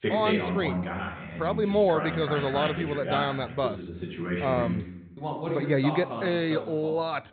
on screen. Probably more because there's a lot of people that die on that bus. Um, but yeah, you get a lot